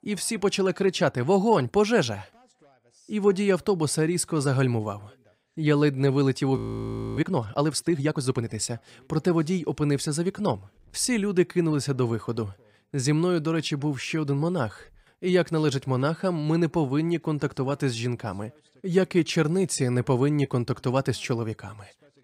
і всі почали кричати: Вогонь, пожежа! І водій автобуса різко загальмував. Я ледь не вилетів у вікно, але встиг якось зупинитися. Проте водій опинився за вікном. Всі люди кинулися до виходу. Зі мною до речі, був ще один монах. І як належить монахам, ми не повинні контактувати з жінками, як і черниці, не повинні контактувати з чоловіками.